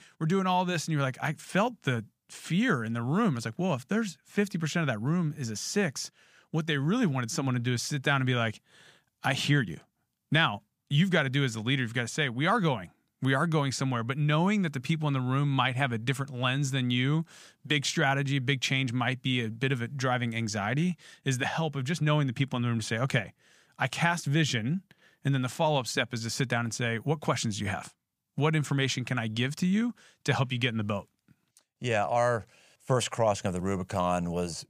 We're doing all this. And you were like, I felt the fear in the room. I was like, Well, if there's 50% of that room is a six, what they really wanted someone to do is sit down and be like, I hear you. Now, you've got to do as a leader, you've got to say, We are going we are going somewhere but knowing that the people in the room might have a different lens than you big strategy big change might be a bit of a driving anxiety is the help of just knowing the people in the room to say okay i cast vision and then the follow up step is to sit down and say what questions do you have what information can i give to you to help you get in the boat yeah our First crossing of the Rubicon was